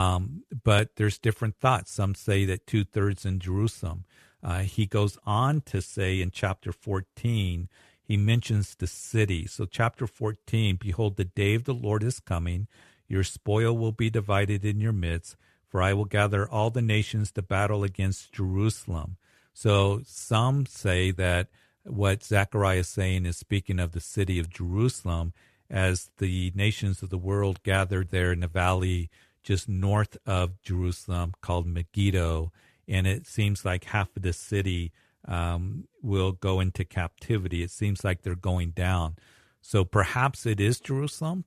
but there's different thoughts. Some say that two thirds in Jerusalem. Uh, he goes on to say in chapter 14, he mentions the city. So, chapter 14, behold, the day of the Lord is coming. Your spoil will be divided in your midst, for I will gather all the nations to battle against Jerusalem. So, some say that. What Zechariah is saying is speaking of the city of Jerusalem, as the nations of the world gathered there in a the valley just north of Jerusalem called Megiddo, and it seems like half of the city um, will go into captivity. It seems like they're going down, so perhaps it is Jerusalem.